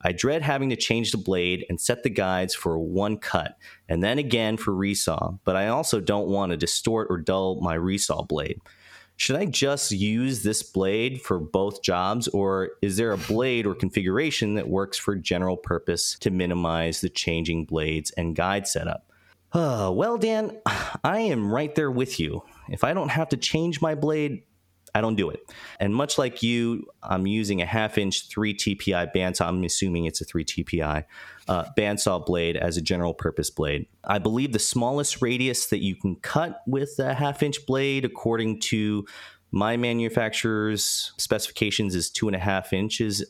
I dread having to change the blade and set the guides for one cut, and then again for resaw, but I also don't want to distort or dull my resaw blade. Should I just use this blade for both jobs, or is there a blade or configuration that works for general purpose to minimize the changing blades and guide setup? Oh, well, Dan, I am right there with you. If I don't have to change my blade, I don't do it. And much like you, I'm using a half inch 3 TPI band, so I'm assuming it's a 3 TPI. Uh, bandsaw blade as a general purpose blade. I believe the smallest radius that you can cut with a half inch blade, according to my manufacturer's specifications, is two and a half inches